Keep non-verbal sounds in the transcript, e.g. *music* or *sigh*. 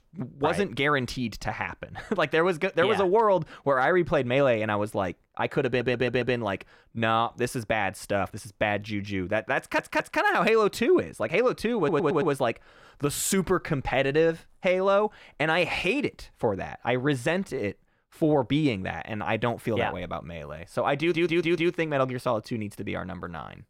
wasn't I, guaranteed to happen. *laughs* like there was gu- there yeah. was a world where I replayed melee and I was like I could have been like no nah, this is bad stuff. This is bad juju. That that's kind of how Halo 2 is. Like Halo 2 was like the super competitive Halo and I hate it for that. I resent it for being that and I don't feel yeah. that way about melee. So I do think Metal Gear Solid 2 needs to be our number 9.